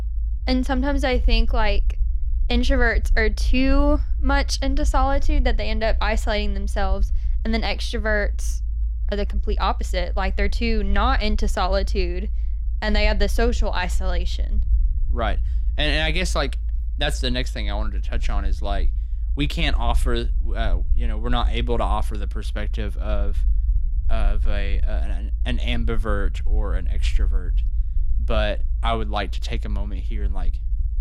And sometimes I think like introverts are too much into solitude that they end up isolating themselves. And then extroverts are the complete opposite. Like, they're too not into solitude and they have the social isolation. Right. And, and I guess like that's the next thing I wanted to touch on is like, we can't offer uh, you know we're not able to offer the perspective of of a uh, an, an ambivert or an extrovert but i would like to take a moment here and like